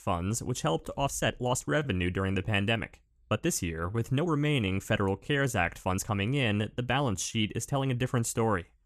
funds, which helped offset lost revenue during the pandemic. But this year, with no remaining federal CARES Act funds coming in, the balance sheet is telling a different story